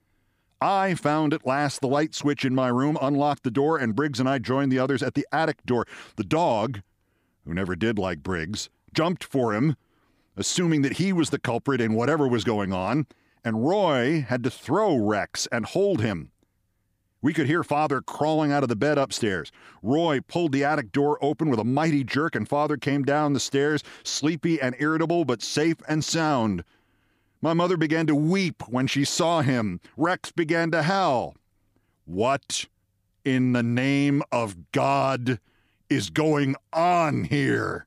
I found at last the light switch in my room, unlocked the door, and Briggs and I joined the others at the attic door. The dog, who never did like Briggs, jumped for him, assuming that he was the culprit in whatever was going on, and Roy had to throw Rex and hold him. We could hear father crawling out of the bed upstairs. Roy pulled the attic door open with a mighty jerk and father came down the stairs, sleepy and irritable, but safe and sound. My mother began to weep when she saw him. Rex began to howl. What in the name of God is going on here?